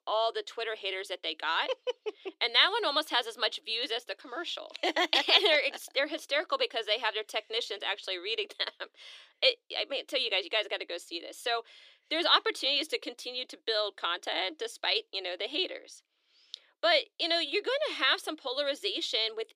all the Twitter haters that they got, and that one almost has as much views as the commercial. and they're, they're hysterical because they have their technicians actually reading them. It, I mean, I tell you guys, you guys got to go see this. So there's opportunities to continue to build content despite you know the haters. But you know you're going to have some polarization